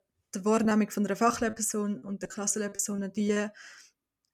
der Wahrnehmung einer Fachlehrperson und der Klassenlehrperson die,